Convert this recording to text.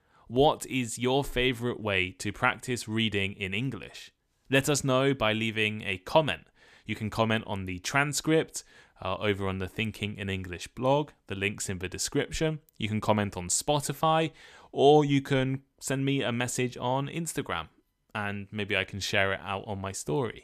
What is your favourite way to practice reading in English? Let us know by leaving a comment. You can comment on the transcript uh, over on the Thinking in English blog. The link's in the description. You can comment on Spotify or you can send me a message on Instagram and maybe I can share it out on my story.